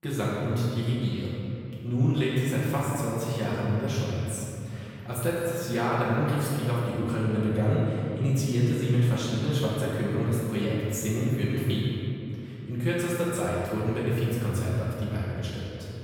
Gesang und Dirigieren. Nun lebt sie seit fast 20 Jahren in der Schweiz. Als letztes Jahr der Angriffskrieg auf die Ukraine begann, initiierte sie mit verschiedenen Schweizer Chören das Projekt »Singen für den Frieden«. In kürzester Zeit wurden Benefizkonzerte auf die Beine gestellt.